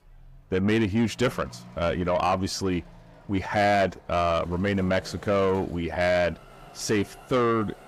That made a huge difference. Uh, you know, obviously, we had uh, remain in Mexico. We had safe third